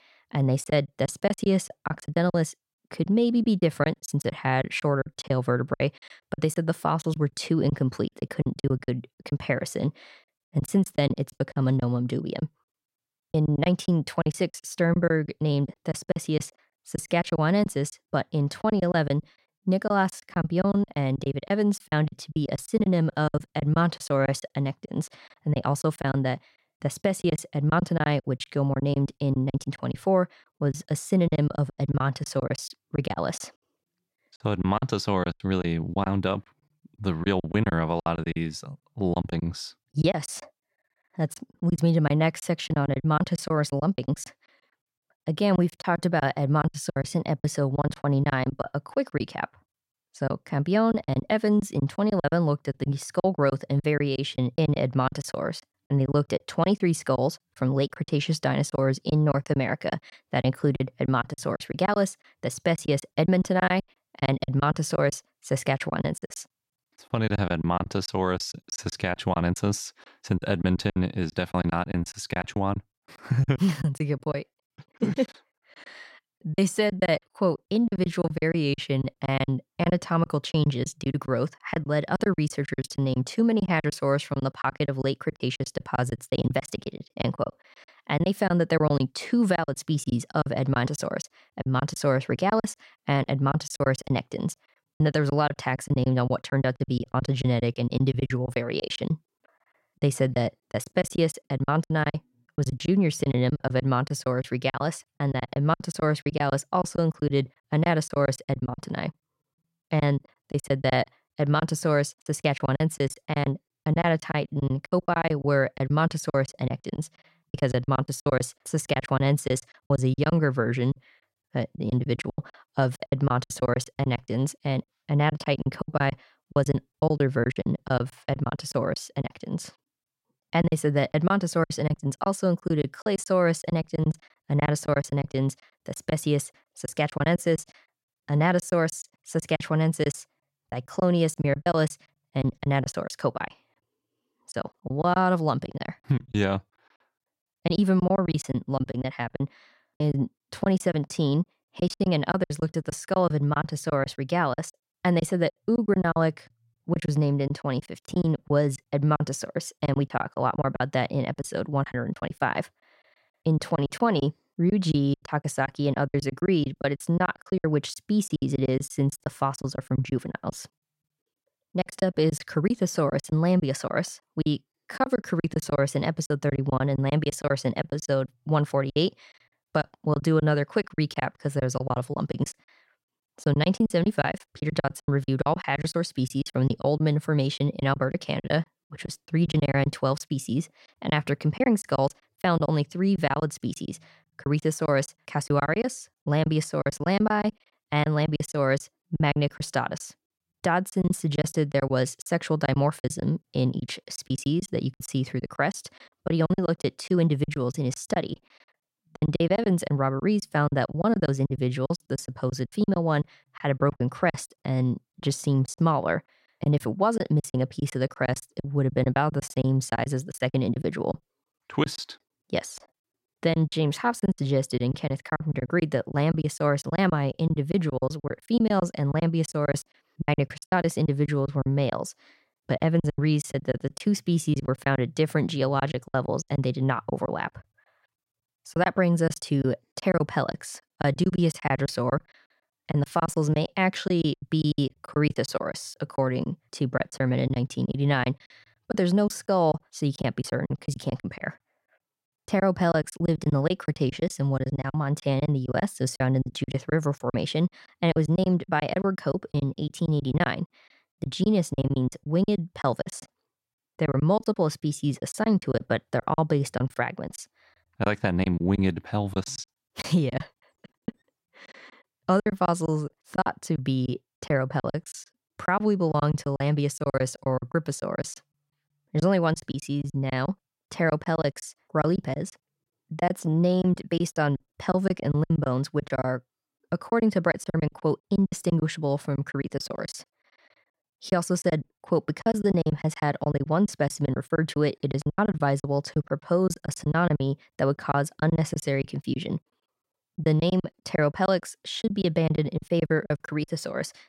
and they said Thespesius occidentalis could maybe be different since it had shorter tail vertebrae, but they said the fossils were too incomplete. They couldn't do a good comparison. And since then, it's become a nomum dubium. In 1926, Sternberg named Thespesius Saskatchewanensis, but in 2011, Nicolas Campion and David Evans found it to be a synonym of Edmontosaurus anectins, and they also found that the Specius which Gilmore named in 1924, was a synonym of Edmontosaurus regalis. So Edmontosaurus really wound up the real winner of a lot of these lumpings. Yes. That leads me to my next section on Edmontosaurus lumpings. Again, we've talked about Edmontosaurus in episode 129, but a quick recap. So, Campion and Evans in 2011 looked at the skull growth and variation in Edmontosaurus, and they looked at 23 skulls from late Cretaceous dinosaurs in North America that included Edmontosaurus regalis, the Species Edmontoni, and Edmontosaurus saskatchewanensis. It's funny to have Edmontosaurus saskatchewanensis since Edmonton is definitely not in Saskatchewan. That's a good point. they said that quote individual variation and anatomical changes due to growth had led other researchers to name too many hadrosaurs from the pocket of late cretaceous deposits they investigated end quote and they found that there were only two valid species of edmontosaurus edmontosaurus regalis and edmontosaurus anectans and that there was a lot of taxa named on what turned out to be ontogenetic and individual variation they said that the specius edmontinae was a junior synonym of Edmontosaurus regalis, and that Edmontosaurus regalis also included Anatosaurus edmontini. And they said that Edmontosaurus saskatchewanensis and Anatotitan copi were Edmontosaurus anectins, because Edmontosaurus saskatchewanensis was a younger version, uh, the individual, of Edmontosaurus anectins, and Anatotitan copi was an older version of Edmontosaurus anectins and they said that edmontosaurus enectins also included claysaurus enectins anatosaurus anectins, the Specius saskatchewanensis anatosaurus saskatchewanensis diclonius mirabilis and anatosaurus copi so a lot of lumping there yeah and even more recent lumping that happened in 2017 Hei-Shing and others looked at the skull of edmontosaurus regalis and they said that Ugranolic which was named in 2015, was Edmontosaurus, and we talk a lot more about that in episode 125. In 2020, Ryuji, Takasaki, and others agreed, but it's not clear which species it is since the fossils are from juveniles. Next up is Carithosaurus and Lambiosaurus. We cover Carithosaurus in episode 31 and Lambiosaurus in episode 148, but we'll do another quick recap because there's a lot of lumpings. So, in 1975, Peter Dodson reviewed all Hadrosaur species from the Oldman Formation in Alberta, Canada, which was three genera and twelve species. And after comparing skulls, found only three valid species: Carithosaurus casuarius, Lambiosaurus lambi, and Lambiosaurus magnicristatus. Dodson suggested there was sexual dimorphism in each species that you could see through the crest, but he only looked at two individuals in his study. Then Dave Evans and Robert Rees found that one of those individuals, the supposed female one, had a broken crest and just seemed smaller. And if it wasn't missing a piece of the crest, it would have been about the same size as the second individual. Twist. Yes. Then James Hobson suggested and Kenneth Carpenter agreed that Lambiosaurus lamai individuals were females and Lambiosaurus magnacrystatus individuals were males. But Evans and Rees said that the two species were found at different geologic levels and they did not overlap. So that brings us to pteropelix, a dubious hadrosaur. And the fossils may actually be corythosaurus, according to Brett Sermon in 1989. But there's no skull, so you can't be certain because you can't compare. Pteropelix lived in the late Cretaceous in what is now Montana in the U.S. It was found in the Judith River Formation, and it was named by Edward Cope in 1889. The genus name means winged pelvis. There were multiple species assigned to it, but they're all based on fragments. I like that name, winged pelvis. yeah. Other fossils thought to be teropelix probably belong to Lambiosaurus or Gripposaurus. There's only one species now, Pteropelix grallipes. That's named based on pelvic and limb bones, which are, according to Brett Sermon, quote, indistinguishable from Corythosaurus he also said quote, because the name has had only one specimen referred to it it is not advisable to propose a synonymy that would cause unnecessary confusion the name pteropelix should be abandoned in favor of Carithosaurus.